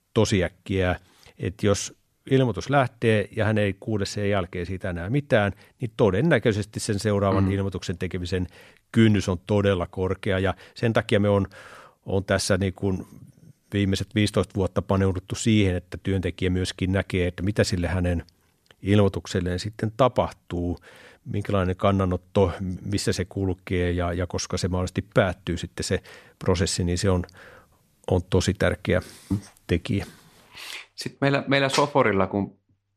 että jos Ilmoitus lähtee ja hän ei kuule sen jälkeen siitä enää mitään, niin todennäköisesti sen seuraavan mm. ilmoituksen tekemisen kynnys on todella korkea. Ja sen takia me on, on tässä niin kuin viimeiset 15 vuotta paneuduttu siihen, että työntekijä myöskin näkee, että mitä sille hänen ilmoitukselleen sitten tapahtuu, minkälainen kannanotto, missä se kulkee ja, ja koska se mahdollisesti päättyy sitten se prosessi, niin se on, on tosi tärkeä tekijä. Sitten meillä, meillä Soforilla, kun